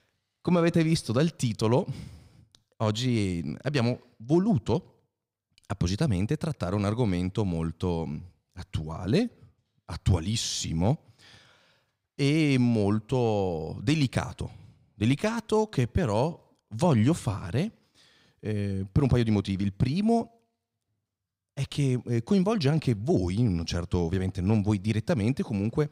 Come avete visto dal titolo, oggi abbiamo voluto appositamente trattare un argomento molto attuale, attualissimo e molto delicato. Delicato che però voglio fare eh, per un paio di motivi. Il primo è che coinvolge anche voi, certo ovviamente non voi direttamente, comunque